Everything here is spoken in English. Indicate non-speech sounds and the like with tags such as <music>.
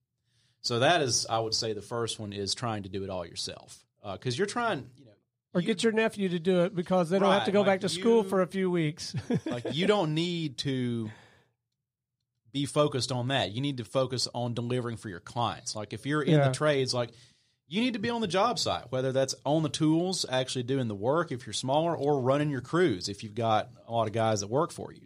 So that is, I would say, the first one is trying to do it all yourself. because uh, you're trying, you know, Or get you, your nephew to do it because they don't right. have to go like back to you, school for a few weeks. <laughs> like you don't need to be focused on that. You need to focus on delivering for your clients. Like if you're in yeah. the trades, like you need to be on the job site, whether that's on the tools, actually doing the work. If you're smaller, or running your crews, if you've got a lot of guys that work for